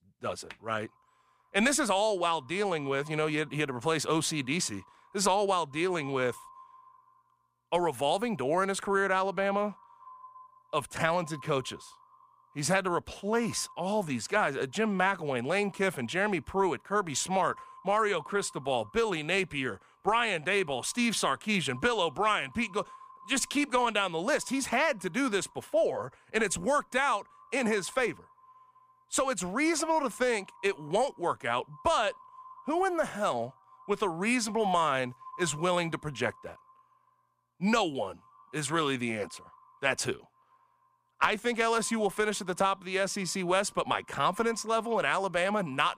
does it right. And this is all while dealing with, you know, he had, he had to replace OCDC. This is all while dealing with a revolving door in his career at Alabama of talented coaches. He's had to replace all these guys: uh, Jim McElwain, Lane Kiffin, Jeremy Pruitt, Kirby Smart, Mario Cristobal, Billy Napier, Brian Dable, Steve Sarkeesian, Bill O'Brien, Pete. Go- just keep going down the list. He's had to do this before, and it's worked out in his favor so it's reasonable to think it won't work out but who in the hell with a reasonable mind is willing to project that no one is really the answer that's who i think lsu will finish at the top of the sec west but my confidence level in alabama not